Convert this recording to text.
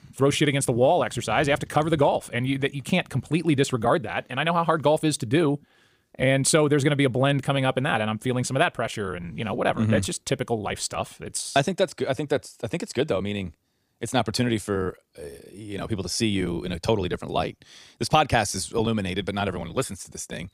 throw shit against the wall exercise. You have to cover the golf, and you, that you can't completely disregard that. And I know how hard golf is to do, and so there's going to be a blend coming up in that. And I'm feeling some of that pressure, and you know, whatever. It's mm-hmm. just typical life stuff. It's. I think that's good. I think that's. I think it's good though. Meaning, it's an opportunity for. You know, people to see you in a totally different light. This podcast is illuminated, but not everyone listens to this thing.